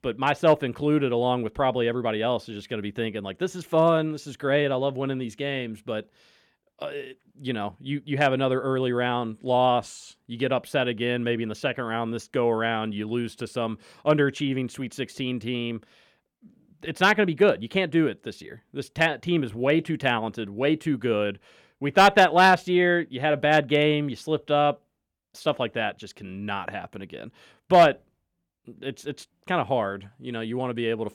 But myself included, along with probably everybody else, is just going to be thinking like, this is fun. This is great. I love winning these games, but. Uh, you know you, you have another early round loss you get upset again maybe in the second round this go around you lose to some underachieving sweet 16 team it's not going to be good you can't do it this year this ta- team is way too talented way too good we thought that last year you had a bad game you slipped up stuff like that just cannot happen again but it's it's kind of hard you know you want to be able to